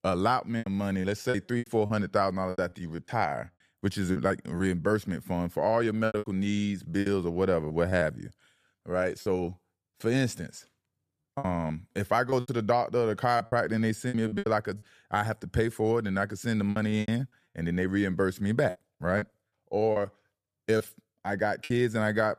allotment of money. Let's say three, four hundred thousand dollars after you retire, which is like a reimbursement fund for all your medical needs, bills, or whatever, what have you. Right. So, for instance, um, if I go to the doctor, or the chiropractor, and they send me a bill, I could, I have to pay for it, and I can send the money in, and then they reimburse me back, right? Or if I got kids and I got